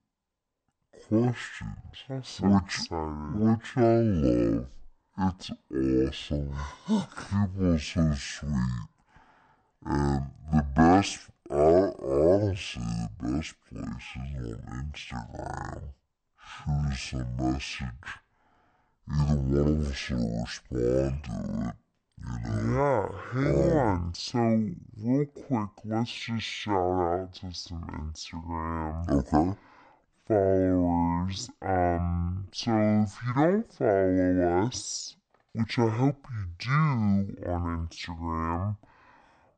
Questions I'm so which, excited. which I love, it's awesome. People are so sweet, and the best, I honestly, the best place is on Instagram. Shoot us a message, either one of us will respond to it, you know. Yeah, hang um, on. So, real quick, let's just shout out to some Instagram okay. followers. Um, so if you don't follow us, which I hope you do on Instagram,